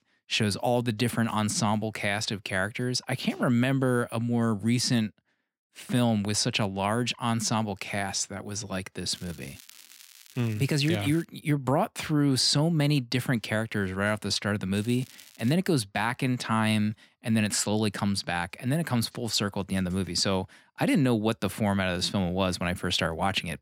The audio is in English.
shows all the different ensemble cast of characters. I can't remember a more recent film with such a large ensemble cast that was like this movie. Mm, because you're, yeah. you're you're brought through so many different characters right off the start of the movie, and then it goes back in time and then it slowly comes back and then it comes full circle at the end of the movie. So I didn't know what the format of this film was when I first started watching it,